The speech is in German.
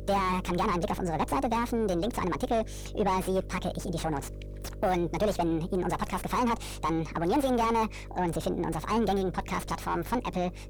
der kann gerne einen Blick auf unsere Webseite werfen. Den Link zu einem Artikel über sie packe ich in die Shownotes. Und natürlich, wenn Ihnen unser Podcast gefallen hat, dann abonnieren Sie ihn gerne. Und Sie finden uns auf allen gängigen Podcast-Plattformen von Apple